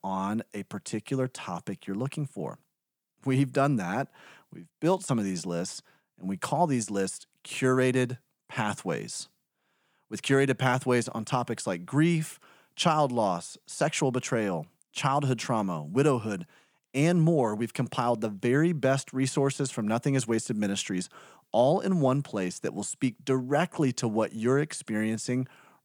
on a particular topic you're looking for? We've done that. We've built some of these lists and we call these lists curated pathways. With curated pathways on topics like grief, child loss, sexual betrayal, childhood trauma, widowhood, and more, we've compiled the very best resources from Nothing Is Wasted Ministries all in one place that will speak directly to what you're experiencing